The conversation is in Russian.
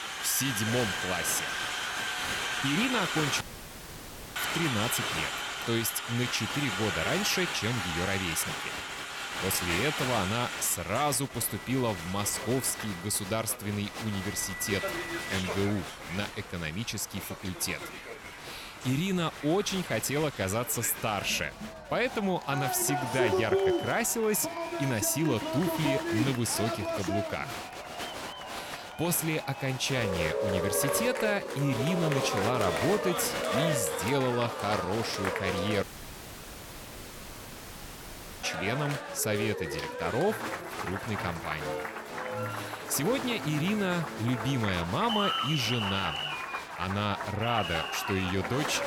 в седьмом классе. Ирина окончила в 13 лет то есть на 4 года раньше, чем ее ровесники. После этого она сразу поступила в Московский государственный университет МГУ на экономический факультет. Ирина очень хотела казаться старше, поэтому она всегда ярко красилась и носила туфли на высоких каблуках. После окончания университета Ирина начала работать и сделала хорошую карьеру. членом совета директоров в крупной компании. Сегодня Ирина – любимая мама и жена. Она рада, что ее дочь